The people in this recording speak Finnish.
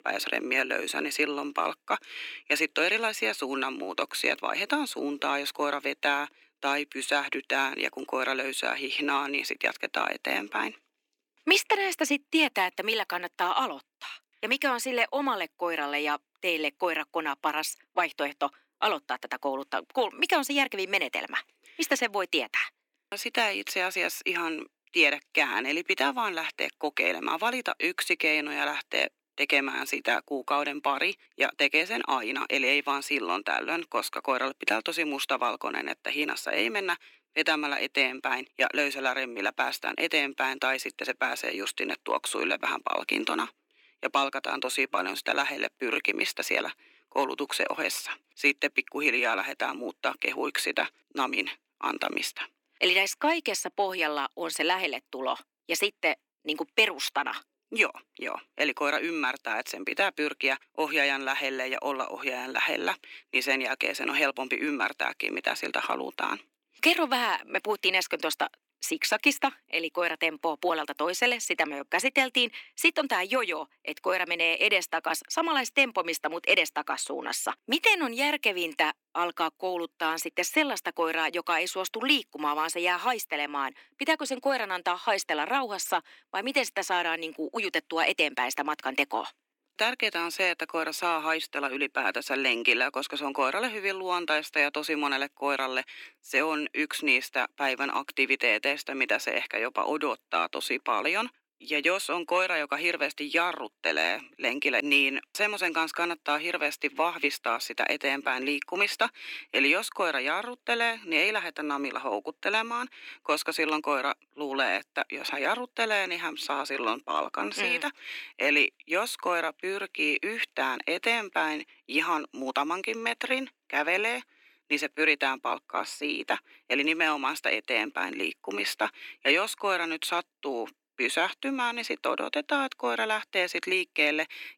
jos remmi ei löysä, niin silloin palkka. Ja sitten on erilaisia suunnanmuutoksia, että vaihdetaan suuntaa, jos koira vetää tai pysähdytään. Ja kun koira löysää hihnaa, niin sitten jatketaan eteenpäin. Mistä näistä sitten tietää, että millä kannattaa aloittaa? Ja mikä on sille omalle koiralle ja teille koirakona paras vaihtoehto aloittaa tätä kouluttaa. Mikä on se järkevin menetelmä? Mistä se voi tietää? Sitä ei itse asiassa ihan tiedäkään. Eli pitää vaan lähteä kokeilemaan. Valita yksi keino ja lähteä tekemään sitä kuukauden pari ja tekee sen aina. Eli ei vaan silloin tällöin, koska koiralle pitää tosi mustavalkoinen, että hiinassa ei mennä vetämällä eteenpäin ja löysellä remmillä päästään eteenpäin. Tai sitten se pääsee just sinne tuoksuille vähän palkintona. Ja palkataan tosi paljon sitä lähelle pyrkimistä siellä koulutuksen ohessa. Sitten pikkuhiljaa lähdetään muuttaa kehuiksi sitä namin antamista. Eli näissä kaikessa pohjalla on se lähelle tulo ja sitten niin kuin perustana? Joo, joo. Eli koira ymmärtää, että sen pitää pyrkiä ohjaajan lähelle ja olla ohjaajan lähellä, niin sen jälkeen sen on helpompi ymmärtääkin, mitä siltä halutaan. Kerro vähän, me puhuttiin äsken tuosta siksakista, eli koira tempoo puolelta toiselle, sitä me jo käsiteltiin. Sitten on tämä jojo, että koira menee edestakas, samanlaista tempomista, mutta edestakassuunnassa. suunnassa. Miten on järkevintä alkaa kouluttaa sitten sellaista koiraa, joka ei suostu liikkumaan, vaan se jää haistelemaan? Pitääkö sen koiran antaa haistella rauhassa, vai miten sitä saadaan niin ujutettua eteenpäin sitä matkan tekoa? tärkeää on se, että koira saa haistella ylipäätänsä lenkillä, koska se on koiralle hyvin luontaista ja tosi monelle koiralle se on yksi niistä päivän aktiviteeteista, mitä se ehkä jopa odottaa tosi paljon – ja jos on koira, joka hirveästi jarruttelee lenkille, niin semmoisen kanssa kannattaa hirveästi vahvistaa sitä eteenpäin liikkumista. Eli jos koira jarruttelee, niin ei lähdetä namilla houkuttelemaan, koska silloin koira luulee, että jos hän jarruttelee, niin hän saa silloin palkan siitä. Mm-hmm. Eli jos koira pyrkii yhtään eteenpäin ihan muutamankin metrin, kävelee niin se pyritään palkkaa siitä, eli nimenomaan sitä eteenpäin liikkumista. Ja jos koira nyt sattuu pysähtymään, niin sitten odotetaan, että koira lähtee sitten liikkeelle